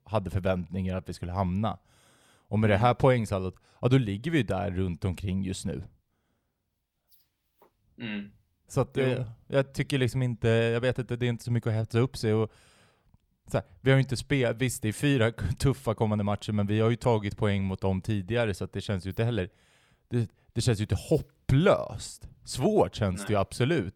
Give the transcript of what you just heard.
hade förväntningar att vi skulle hamna. Och med det här poängsättet, ja då ligger vi där runt omkring just nu. Mm. Så att det, ja. jag tycker liksom inte, jag vet att det är inte så mycket att hetsa upp sig. Och, här, vi har ju inte spelat, visst det är fyra tuffa kommande matcher, men vi har ju tagit poäng mot dem tidigare, så att det känns ju inte heller, det, det känns ju inte hopplöst. Svårt känns Nej. det ju